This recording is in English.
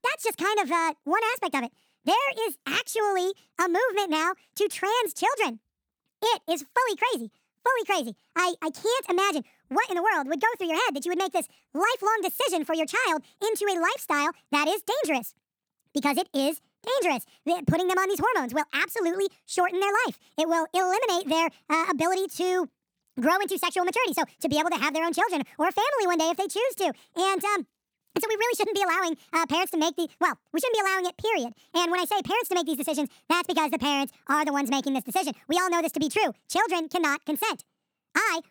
that's just kind of uh, one aspect of it there is actually a movement now to trans children it is fully crazy, fully crazy. I, I can't imagine what in the world would go through your head that you would make this lifelong decision for your child into a lifestyle that is dangerous because it is dangerous. The, putting them on these hormones will absolutely shorten their life, it will eliminate their uh, ability to grow into sexual maturity so to be able to have their own children or a family one day if they choose to and, um, and so we really shouldn't be allowing uh, parents to make the well we shouldn't be allowing it period and when i say parents to make these decisions that's because the parents are the ones making this decision we all know this to be true children cannot consent i